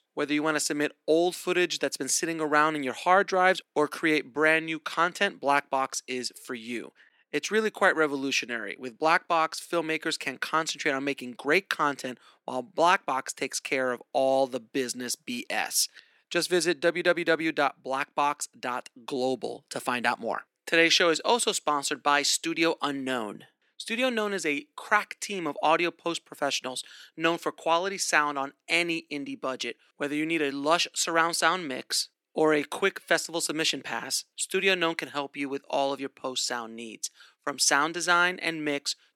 Whether you want to submit old footage that's been sitting around in your hard drives or create brand new content, Blackbox is for you. It's really quite revolutionary. With Blackbox, filmmakers can concentrate on making great content while Blackbox takes care of all the business BS. Just visit www.blackbox.global to find out more. Today's show is also sponsored by Studio Unknown. Studio Known is a crack team of audio post professionals known for quality sound on any indie budget. Whether you need a lush surround sound mix or a quick festival submission pass, Studio Known can help you with all of your post sound needs—from sound design and mix